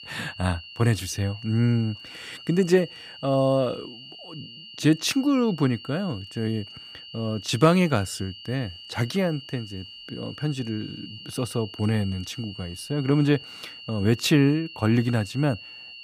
아 보내주세요. 음 근데 이제 어제 뭐, 친구 보니까요 저희 어 지방에 갔을 때 자기한테 이제 편지를 써서 보내는 친구가 있어요. 그러면 이제 외칠 걸리긴 하지만